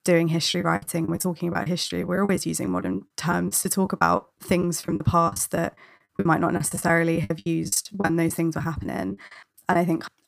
doing history writing and we're talking about history, we're always using modern terms to talk about things from the past that we might not necessarily have used when those things were happening. And I think